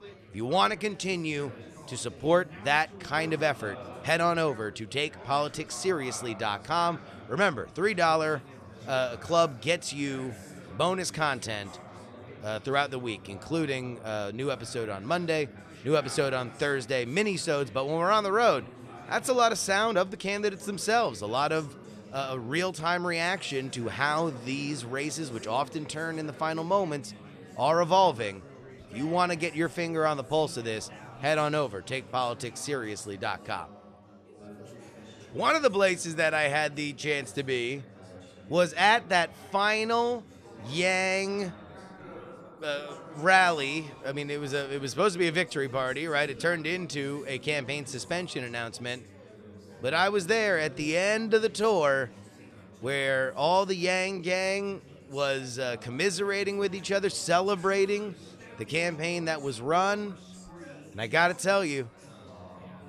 If you want to continue to support that kind of effort, head on over to TakePoliticsSeriously.com. Remember, $3 uh, a club gets you bonus content uh, throughout the week, including a new episode on Monday, new episode on Thursday, mini but when we're on the road... That's a lot of sound of the candidates themselves, a lot of a uh, real-time reaction to how these races, which often turn in the final moments, are evolving. If you want to get your finger on the pulse of this, head on over takepoliticsseriously.com. One of the places that I had the chance to be was at that final Yang. Uh, rally i mean it was a it was supposed to be a victory party right it turned into a campaign suspension announcement but i was there at the end of the tour where all the yang gang was uh, commiserating with each other celebrating the campaign that was run and i got to tell you